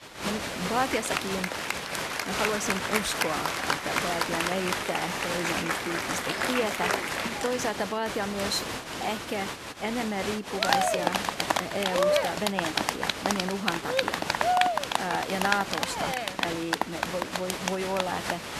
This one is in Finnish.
No Baltiassakin Mä haluaisin uskoa, että valtio näyttää toisen tyypistä tietä. Toisaalta valtio on myös ehkä enemmän riippuvaisia EUsta veneen takia, Venäjän uhan takia. Ja NATOsta. Eli voi, voi, voi olla, että